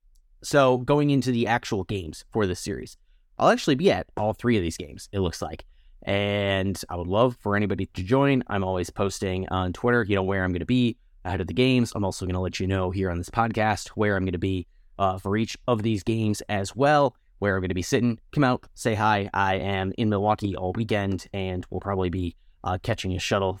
So, going into the actual games for this series, I'll actually be at all three of these games, it looks like. And I would love for anybody to join. I'm always posting on Twitter, you know, where I'm going to be ahead of the games. I'm also going to let you know here on this podcast where I'm going to be uh, for each of these games as well, where I'm going to be sitting. Come out, say hi. I am in Milwaukee all weekend and we'll probably be uh, catching a shuttle